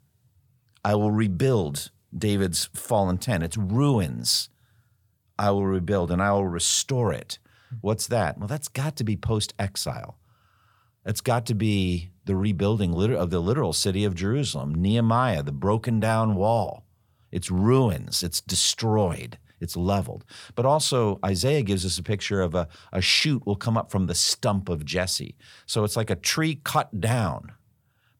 I will rebuild David's fallen tent, it's ruins. I will rebuild and I will restore it. What's that? Well, that's got to be post exile, it's got to be the rebuilding of the literal city of Jerusalem Nehemiah, the broken down wall, it's ruins, it's destroyed it's leveled but also isaiah gives us a picture of a, a shoot will come up from the stump of jesse so it's like a tree cut down